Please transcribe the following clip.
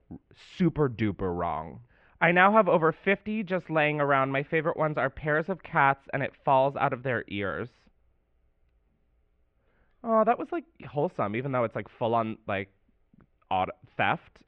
super duper wrong i now have over 50 just laying around my favorite ones are pairs of cats and it falls out of their ears oh that was like wholesome even though it's like full on like odd auto- theft